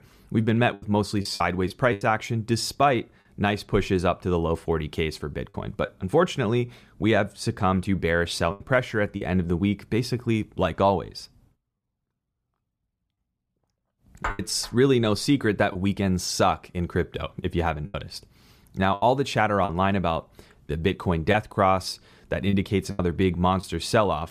we've been met with mostly sideways price action, despite Nice pushes up to the low 40 ks for Bitcoin. But unfortunately, we have succumbed to bearish selling pressure at the end of the week, basically, like always. It's really no secret that weekends suck in crypto, if you haven't noticed. Now, all the chatter online about the Bitcoin death cross that indicates another big monster